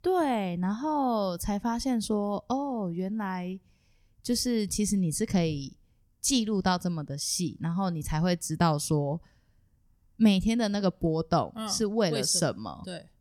对，然后才发现说，哦，原来就是其实你是可以。记录到这么的细，然后你才会知道说每天的那个波动是为了什麼,、嗯、為